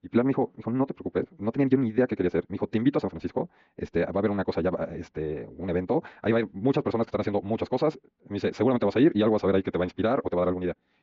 Y Pilar me dijo, me dijo, no te preocupes, no tenía yo ni idea qué quería hacer. Me dijo, te invito a San Francisco. Este, va a haber una cosa ya, este, un evento, ahí va a ir muchas personas que están haciendo muchas cosas, me dice, seguramente vas a ir y algo vas a ver ahí que te va a inspirar o te va a dar alguna idea.